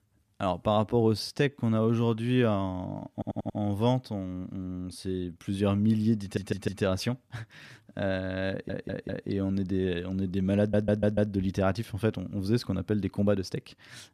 Alors, par rapport au steak qu'on a aujourd'hui en, en vente, on, on, c'est plusieurs milliers d'itérations. Euh, et on est, des, on est des malades de l'itératif. En fait, on, on faisait ce qu'on appelle des combats de steak,